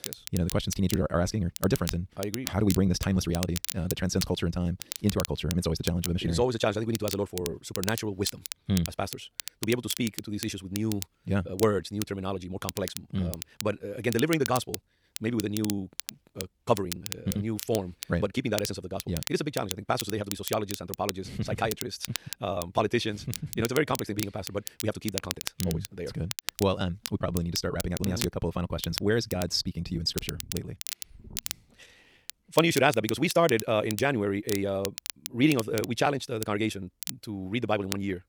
Yes. you know the questions teenagers are, are asking are are different. And I agree. How do we bring this timeless reality uh, that transcends culture and time? Into our culture. I mean, it's always the challenge of a machine. It's always a challenge. I think we need to ask the Lord for supernatural wisdom mm. as pastors to be able to speak to these issues with new yeah. uh, words, new terminology, more complex. Um, mm. But uh, again, delivering the gospel maybe with a new uh, covering, uh, mm-hmm. a new form. Right. But keeping that essence of the gospel. Yeah. It is a big challenge. I think pastors today have to be sociologists, anthropologists, psychiatrists, um, politicians. you know, it's a very complex thing being a pastor, but we have to keep that content mm. always there. That's good. Well, um, we probably need to start wrapping up. Let me mm-hmm. ask you a couple of final questions. Where is God speaking to you in scripture lately? Funny you should ask that because we started uh, in January a. Uh, Reading of, uh, we challenged uh, the congregation to read the Bible in one year.